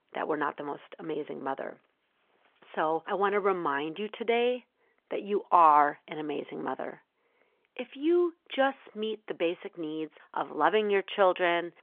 that we're not the most amazing mother. So I want to remind you today. That you are an amazing mother. If you just meet the basic needs of loving your children,